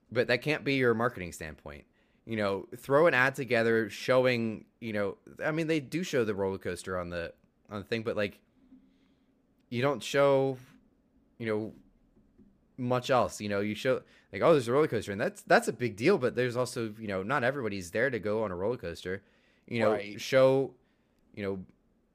But that can't be your marketing standpoint you know throw an ad together showing you know i mean they do show the roller coaster on the on the thing but like you don't show you know much else you know you show like oh there's a roller coaster and that's that's a big deal but there's also you know not everybody's there to go on a roller coaster you know right. show you know